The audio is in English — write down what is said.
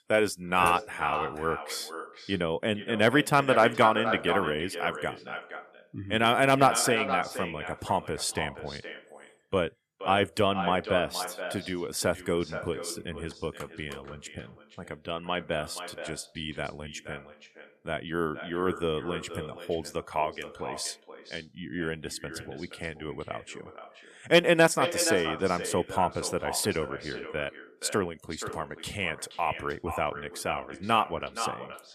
That is not how it works, you know, and, and every time that I've gone in to get a raise, I've gotten it. Mm-hmm. And I, And I'm not saying that from like a pompous standpoint. But I've done my best to do what Seth Godin puts in his book of being a linchpin. Like, I've done my best to just be that linchpin, that you're, you're the linchpin that holds the cog in place and you're indispensable. We can't do it without you. And, and that's not to say that I'm so pompous that I sit over here that Sterling Police Department can't operate without Nick Sowers. Not what I'm saying.